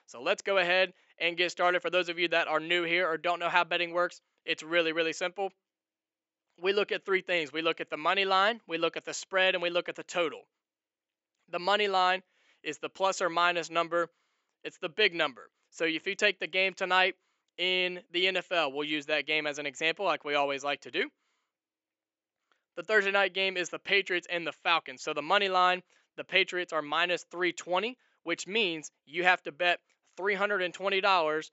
so let's go ahead and get started for those of you that are new here or don't know how betting works it's really really simple we look at three things. We look at the money line, we look at the spread, and we look at the total. The money line is the plus or minus number, it's the big number. So, if you take the game tonight in the NFL, we'll use that game as an example, like we always like to do. The Thursday night game is the Patriots and the Falcons. So, the money line, the Patriots are minus 320, which means you have to bet